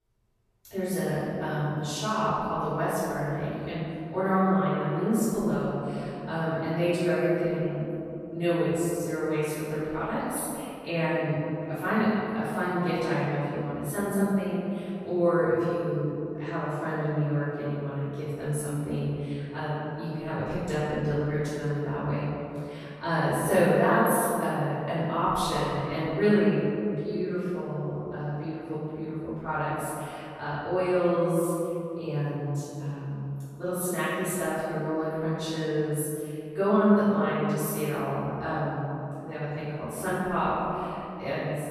There's a um, shop called the Westburn, and you can order online. The links below, um, and they do everything no waste, zero waste with their products, and a fine a fun gift item if you want to send something or if you have a friend in new york and you want to gift them something uh, you could have it picked up and delivered to them that way uh, so that's uh, an option and really beautiful uh, beautiful beautiful products uh, oils and um, little snacky stuff granola crunches go on line and just see it all um, they have a thing called sun pop and